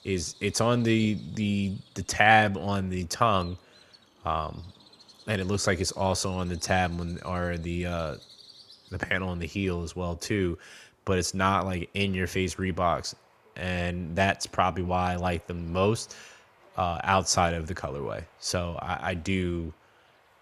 is it's on the the the tab on the tongue um, and it looks like it's also on the tab when or the uh, the panel on the heel as well too but it's not like in-your-face rebox and that's probably why I like them most uh, outside of the colorway. So I, I do,